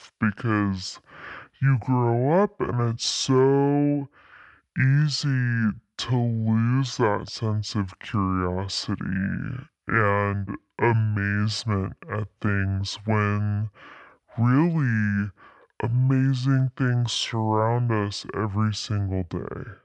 because you grow up and it's so easy to lose that sense of curiosity and amazement at things when really amazing things surround us every single day.